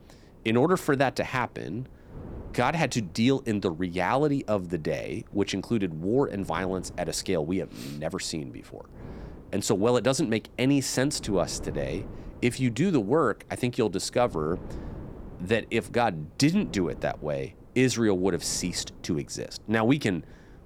in order for that to happen, God had to deal in the reality of the day, which included war and violence at a scale we have never seen before. And so, while it doesn't make any sense to us today, if you do the work, I think you'll discover that if God didn't do it that way, Israel would have ceased to exist. Now, we can,